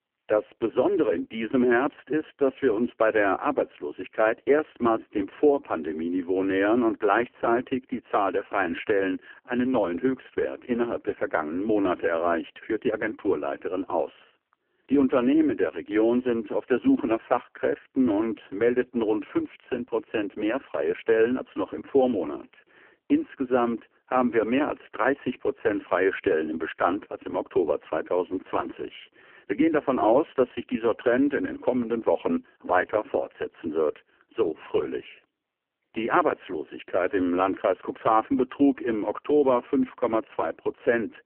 Das Besondere in diesem Herbst ist, dass wir uns bei der Arbeitslosigkeit erstmals dem Vorpandemieniveau nähern und gleichzeitig die Zahl der freien Stellen einen neuen Höchstwert innerhalb der vergangenen Monate erreicht, führt die Agenturleiterin aus. Die Unternehmen der Region sind auf der Suche nach Fachkräften und meldeten rund 15 Prozent mehr freie Stellen als noch im Vormonat. Insgesamt haben wir mehr als 30 Prozent freie Stellen im Bestand als im Oktober 2020. Wir gehen davon aus, dass sich dieser Trend in den kommenden Wochen weiter fortsetzen wird. So fröhlich. Die Arbeitslosigkeit im Landkreis Cuxhaven betrug im Oktober 5,2 Prozent.